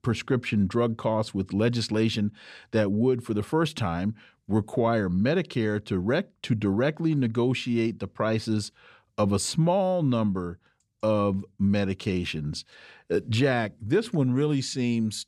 prescription drug costs with legislation that would, for the first time, require Medicare to, rec- to directly negotiate the prices. Of a small number of medications. Uh, Jack, this one really seems